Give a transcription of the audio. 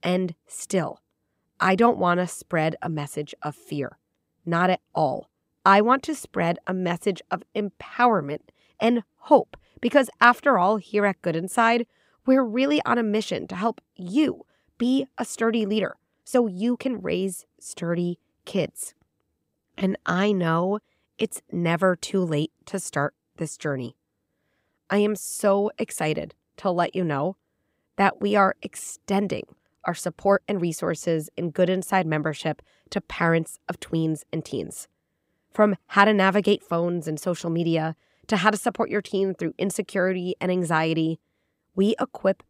and still i don't want to spread a message of fear not at all i want to spread a message of empowerment and hope because after all here at good inside we're really on a mission to help you be a sturdy leader so you can raise sturdy kids and i know it's never too late to start this journey. I am so excited to let you know that we are extending our support and resources in Good Inside Membership to parents of tweens and teens. From how to navigate phones and social media to how to support your teen through insecurity and anxiety, we equip